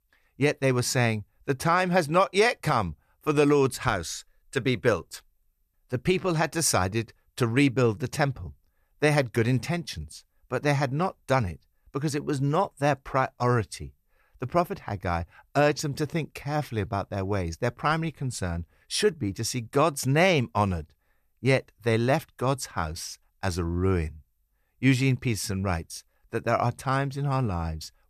Yet they were saying, The time has not yet come for the lord's house to be built the people had decided to rebuild the temple they had good intentions but they had not done it because it was not their priority the prophet haggai urged them to think carefully about their ways their primary concern should be to see god's name honoured yet they left god's house as a ruin eugene peterson writes that there are times in our lives